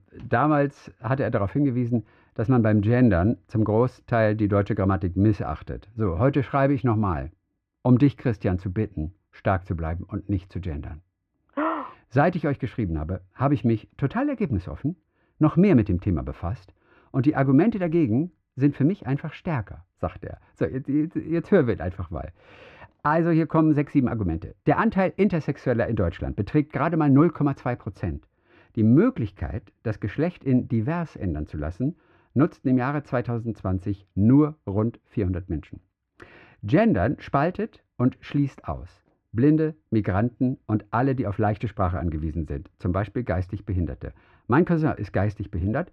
damals hatte er darauf hingewiesen, dass man beim Gendern zum Großteil die deutsche Grammatik missachtet. So, heute schreibe ich nochmal, um dich, Christian, zu bitten, stark zu bleiben und nicht zu gendern. Seit ich euch geschrieben habe, habe ich mich total ergebnisoffen noch mehr mit dem Thema befasst und die Argumente dagegen sind für mich einfach stärker, sagt er. So, jetzt, jetzt hören wir ihn einfach mal. Also hier kommen sechs, sieben Argumente. Der Anteil Intersexueller in Deutschland beträgt gerade mal 0,2 Prozent. Die Möglichkeit, das Geschlecht in divers ändern zu lassen, nutzten im Jahre 2020 nur rund 400 Menschen. Gendern spaltet und schließt aus. Blinde, Migranten und alle, die auf leichte Sprache angewiesen sind. Zum Beispiel geistig Behinderte. Mein Cousin ist geistig behindert.